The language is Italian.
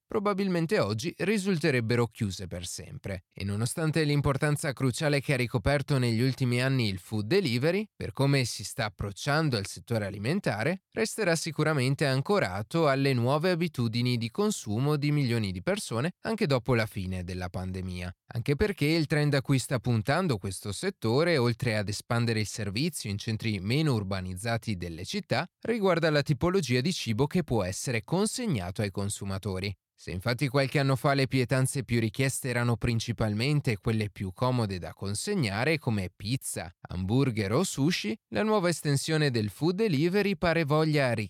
probabilmente oggi risulterebbero chiuse per sempre. E nonostante l'importanza cruciale che ha ricoperto negli ultimi anni il food delivery, per come si sta approcciando al settore alimentare, resterà sicuramente ancorato alle nuove abitudini di consumo di milioni di persone anche dopo la fine della pandemia. Anche perché il trend a cui sta puntando questo settore, oltre ad espandere il servizio in centri meno urbanizzati delle città, riguarda la tipologia di cibo che può essere consegnato ai consumatori. Se infatti qualche anno fa le pietanze più richieste erano principalmente quelle più comode da consegnare come pizza, hamburger o sushi, la nuova estensione del food delivery pare voglia a